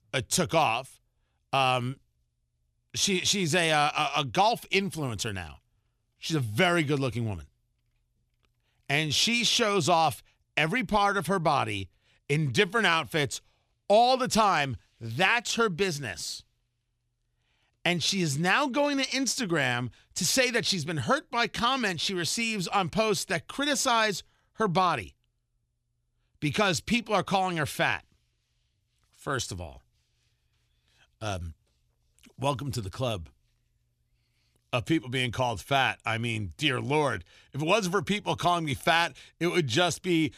uh, took off. Um, she, she's a, a a golf influencer now. She's a very good looking woman, and she shows off every part of her body in different outfits all the time. That's her business. And she is now going to Instagram to say that she's been hurt by comments she receives on posts that criticize her body, because people are calling her fat. First of all, um, welcome to the club of people being called fat. I mean, dear Lord, if it wasn't for people calling me fat, it would just be